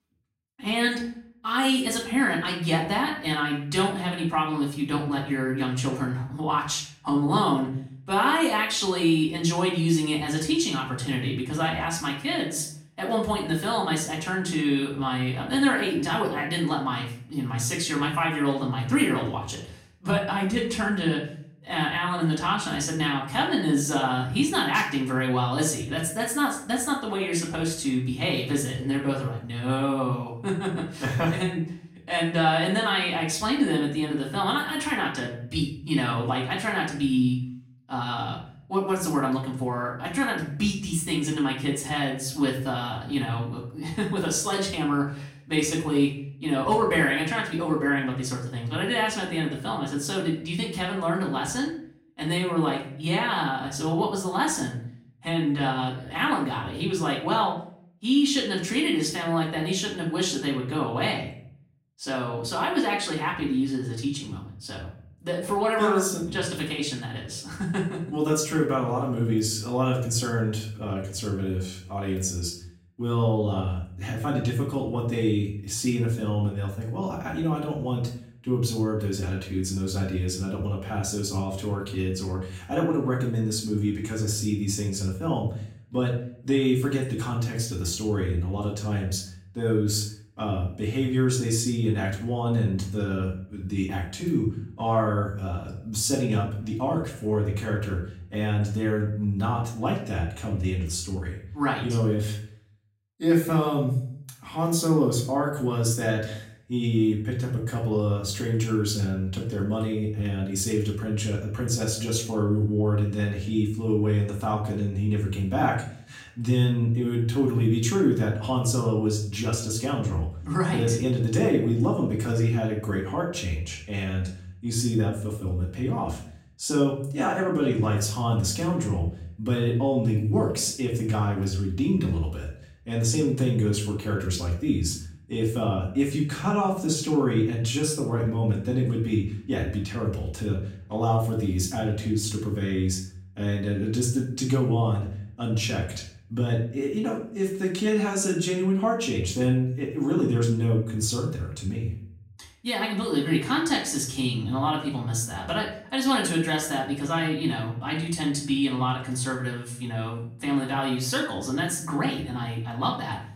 and. I, as a parent, I get that, and I don't have any problem if you don't let your young children watch Home Alone. But I actually enjoyed using it as a teaching opportunity because I asked my kids at one point in the film. I, I turned to my, and they're eight, and I, w- I didn't let my, you know, my six year, my five year old, and my three year old watch it. But I did turn to. Uh, Alan and Natasha and I said, Now Kevin is uh, he's not acting very well, is he? That's that's not that's not the way you're supposed to behave, is it? And they're both are like, no. and and uh, and then I, I explained to them at the end of the film and I, I try not to beat, you know, like I try not to be uh what, what's the word I'm looking for? I try not to beat these things into my kids' heads with uh, you know, with a sledgehammer, basically. You know, overbearing. I try not to be overbearing about these sorts of things, but I did ask him at the end of the film. I said, "So, did, do you think Kevin learned a lesson?" And they were like, "Yeah." I said, "Well, what was the lesson?" And uh, Alan got it. He was like, "Well, he shouldn't have treated his family like that, and he shouldn't have wished that they would go away." So, so I was actually happy to use it as a teaching moment. So, that for whatever yeah, justification yeah. that is. well, that's true about a lot of movies. A lot of concerned uh, conservative audiences. Will uh, find it difficult what they see in a film, and they'll think, "Well, I, you know, I don't want to absorb those attitudes and those ideas, and I don't want to pass those off to our kids, or I don't want to recommend this movie because I see these things in a film." But they forget the context of the story, and a lot of times, those uh, behaviors they see in Act One and the the Act Two are uh, setting up the arc for the character, and they're not like that come the end of the story. Right? You know if if um, Han Solo's arc was that he picked up a couple of strangers and took their money and he saved a, prin- a princess just for a reward and then he flew away in the Falcon and he never came back, then it would totally be true that Han Solo was just a scoundrel. Right. But at the end of the day, we love him because he had a great heart change and you see that fulfillment pay off. So, yeah, everybody likes Han the scoundrel, but it only works if the guy was redeemed a little bit. And the same thing goes for characters like these. If uh, if you cut off the story at just the right moment, then it would be yeah, it'd be terrible to allow for these attitudes to pervade and uh, just to, to go on unchecked. But it, you know, if the kid has a genuine heart change, then it, really there's no concern there to me. Yeah, I completely agree. Context is king. And a lot of people miss that. But I, I just wanted to address that because I, you know, I do tend to be in a lot of conservative, you know, family values circles. And that's great. And I I love that.